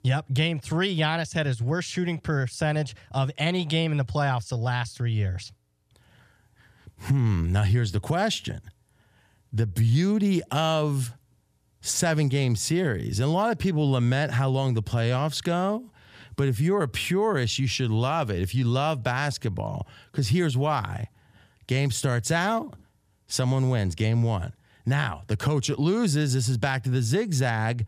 Yep, game three, Giannis had his worst shooting percentage of any game in the playoffs the last three years. Hmm. Now here's the question: the beauty of seven-game series, and a lot of people lament how long the playoffs go. But if you're a purist, you should love it. If you love basketball, because here's why game starts out, someone wins, game one. Now, the coach that loses, this is back to the zigzag,